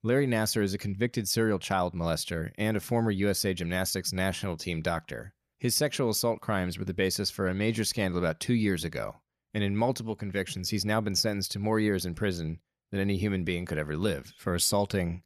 Larry Nasser is a convicted serial child molester and a former USA Gymnastics national team doctor. His sexual assault crimes were the basis for a major scandal about two years ago. And in multiple convictions, he's now been sentenced to more years in prison than any human being could ever live for assaulting